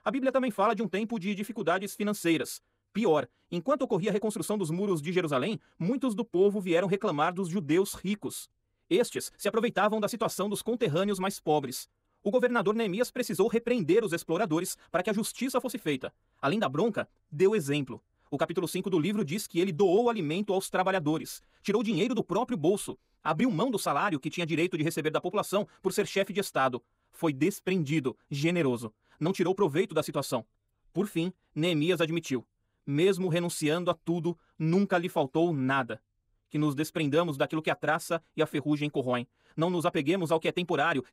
A Bíblia também fala de um tempo de dificuldades financeiras. Pior, enquanto ocorria a reconstrução dos muros de Jerusalém, muitos do povo vieram reclamar dos judeus ricos. Estes se aproveitavam da situação dos conterrâneos mais pobres. O governador Neemias precisou repreender os exploradores para que a justiça fosse feita. Além da bronca, deu exemplo. O capítulo 5 do livro diz que ele doou alimento aos trabalhadores, tirou dinheiro do próprio bolso, abriu mão do salário que tinha direito de receber da população por ser chefe de estado. Foi desprendido, generoso, não tirou proveito da situação. Por fim, Nehemias admitiu: mesmo renunciando a tudo, nunca lhe faltou nada. Que nos desprendamos daquilo que a traça e a ferrugem corroem. Não nos apeguemos ao que é temporário,